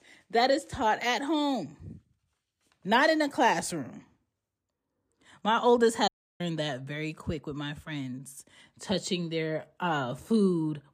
That is taught at home, not in a classroom. My oldest had learn that very quick with my friends touching their uh food